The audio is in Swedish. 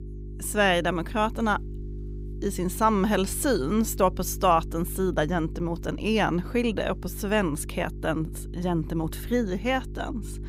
Sverigedemokraterna i sin samhällssyn står på statens sida gentemot den enskilde och på svenskhetens gentemot frihetens.